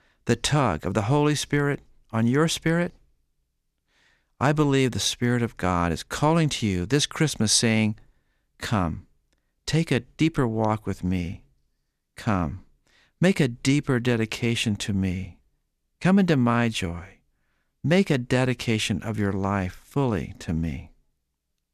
the tug of the Holy Spirit on your spirit? I believe the Spirit of God is calling to you this Christmas, saying, Come, take a deeper walk with me. Come, make a deeper dedication to me. Come into my joy. Make a dedication of your life fully to me.